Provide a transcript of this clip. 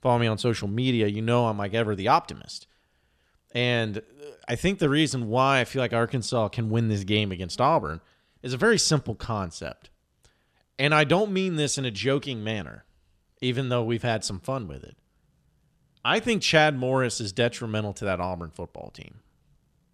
follow me on social media, you know I'm like ever the optimist. And I think the reason why I feel like Arkansas can win this game against Auburn is a very simple concept. And I don't mean this in a joking manner. Even though we've had some fun with it, I think Chad Morris is detrimental to that Auburn football team.